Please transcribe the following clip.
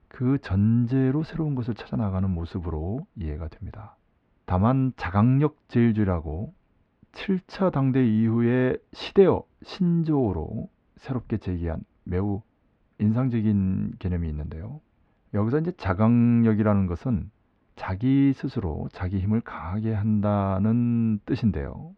그 전제로 새로운 것을 찾아 나가는 모습으로 이해가 됩니다. 다만 자강력 제일주의라고 7차 당대 이후에 시대어 신조로 새롭게 제기한 매우 인상적인 개념이 있는데요. 여기서 이제 자강력이라는 것은 자기 스스로 자기 힘을 강하게 한다는 뜻인데요.